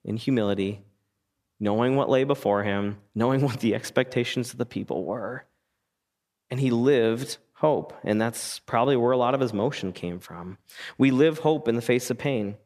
in humility, knowing what lay before him, knowing what the expectations of the people were. And he lived hope. And that's probably where a lot of his motion came from. We live hope in the face of pain.